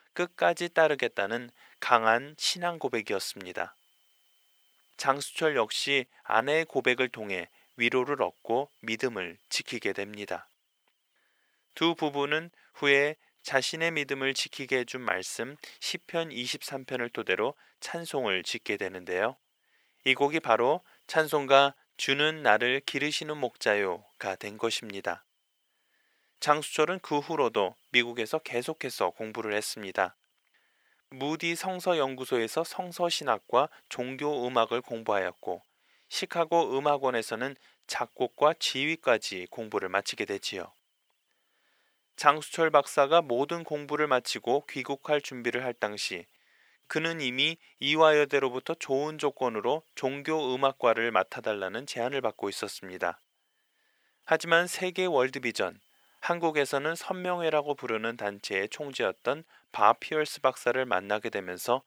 끝까지 따르겠다는 강한 신앙 고백이었습니다. 장수철 역시 아내의 고백을 통해 위로를 얻고 믿음을 지키게 됩니다. 두 부부는 후에 자신의 믿음을 지키게 해준 말씀 10편 23편을 토대로 찬송을 짓게 되는데요. 이 곡이 바로 찬송가 주는 나를 기르시는 목자요가 된 것입니다. 장수철은 그 후로도 미국에서 계속해서 공부를 했습니다. 무디 성서연구소에서 성서신학과 종교음악을 공부하였고, 시카고 음악원에서는 작곡과 지휘까지 공부를 마치게 되지요. 장수철 박사가 모든 공부를 마치고 귀국할 준비를 할 당시, 그는 이미 이와여대로부터 좋은 조건으로 종교음악과를 맡아달라는 제안을 받고 있었습니다. 하지만 세계 월드비전, 한국에서는 선명회라고 부르는 단체의 총지였던 바 피얼스 박사를 만나게 되면서